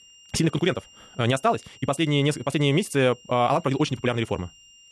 сильных конкурентов не осталось. И последние, несколько, последние месяцы Алан проводил очень непопулярные реформы.